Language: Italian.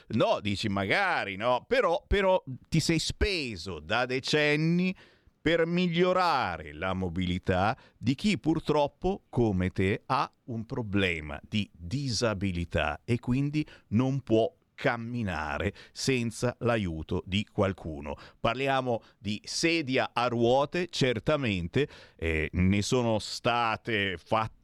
no? dici magari no? però, però ti sei speso da decenni per migliorare la mobilità di chi purtroppo come te ha un problema di disabilità e quindi non può camminare senza l'aiuto di qualcuno. Parliamo di sedia a ruote, certamente, eh, ne sono state